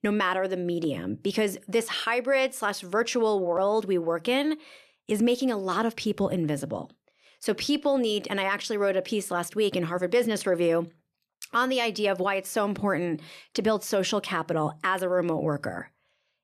no matter the medium because this hybrid slash virtual world we work in is making a lot of people invisible so people need and i actually wrote a piece last week in harvard business review on the idea of why it's so important to build social capital as a remote worker